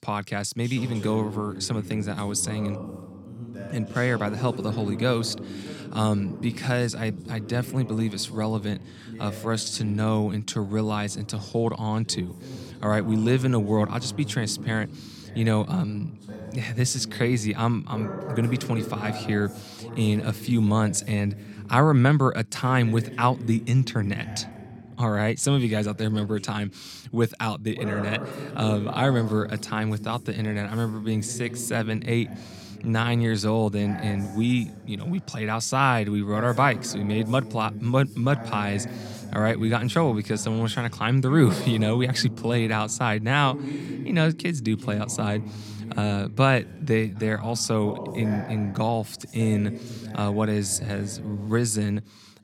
podcast maybe even go over some of the things that i was saying in in prayer, by the help of the Holy Ghost, um, because I I definitely believe it's relevant uh, for us to know and to realize and to hold on to. All right, we live in a world. I'll just be transparent. You know, um, yeah, this is crazy. I'm I'm going to be 25 here in a few months, and I remember a time without the internet. All right, some of you guys out there remember a time without the internet. Um, I remember a time without the internet. I remember being six, seven, eight, nine years old, and and we, you know, we played outside. We rode our bikes. We made mud pl- mud, mud pies. All right, we got in trouble because someone was trying to climb the roof. You know, we actually played outside. Now, you know, kids do play outside, uh, but they they're also in, engulfed in uh, what has has risen